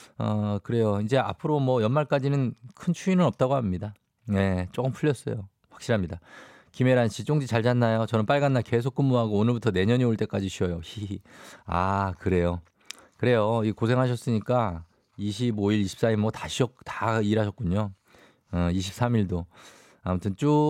어, 그래요. 이제 앞으로 뭐, 연말까지는 큰 추위는 없다고 합니다. 네 예, 조금 풀렸어요. 확실합니다. 김혜란 씨 쫑디 잘 잤나요? 저는 빨간 날 계속 근무하고 오늘부터 내년이 올 때까지 쉬어요. 히히 아 그래요. 그래요. 고생하셨으니까 25일 24일 뭐다 쉬었 다 일하셨군요. 어, 23일도 아무튼